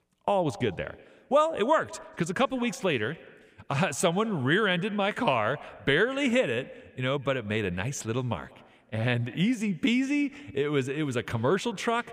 All was good there. Well, it worked because a couple weeks later, uh, someone rear-ended my car, barely hit it, you know, but it made a nice little mark. And easy peasy, it was it was a commercial truck,